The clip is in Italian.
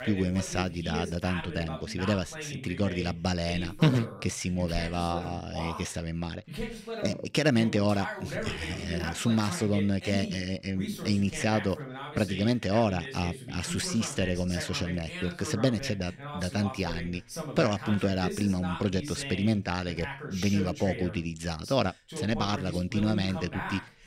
più quei messaggi da, da tanto tempo. Si vedeva, se ti ricordi la balena uh-huh. che si muoveva e che stava in mare. E chiaramente ora eh, su Mastodon che è, è, è iniziato praticamente ora a, a sussistere come social network, sebbene c'è da, da tanti anni, però appunto era prima un progetto sperimentale che veniva poco utilizzato. Ora se ne parla continuamente, tutti